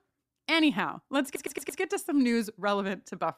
Anyhow, let's get to some news relevant to